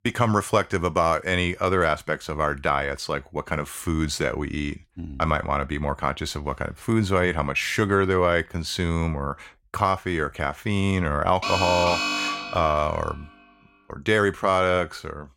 become reflective about any other aspects of our diets, like what kind of foods that we eat. Mm-hmm. I might want to be more conscious of what kind of foods do I eat, how much sugar do I consume, or Coffee or caffeine or alcohol, uh, or or dairy products or